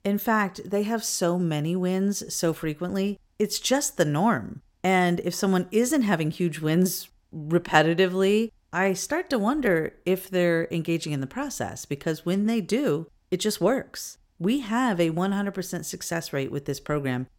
In fact, they have so many wins so frequently, it's just the norm. And if someone isn't having huge wins repetitively, I start to wonder if they're engaging in the process because when they do, it just works. We have a 100% success rate with this program